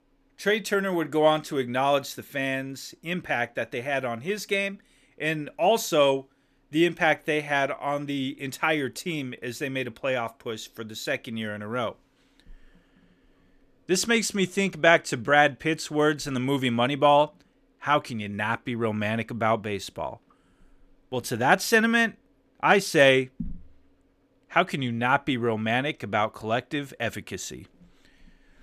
Trey Turner would go on to acknowledge the fans' impact that they had on his game and also the impact they had on the entire team as they made a playoff push for the second year in a row. This makes me think back to Brad Pitt's words in the movie Moneyball How can you not be romantic about baseball? Well, to that sentiment, I say, How can you not be romantic about collective efficacy?